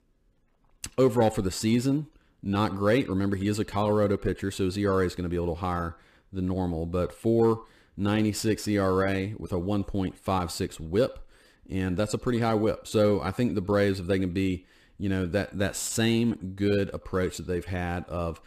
overall for the season, not great. Remember, he is a Colorado pitcher, so his ERA is going to be a little higher than normal. But four ninety six ERA with a one point five six WHIP, and that's a pretty high WHIP. So I think the Braves, if they can be you know that that same good approach that they've had of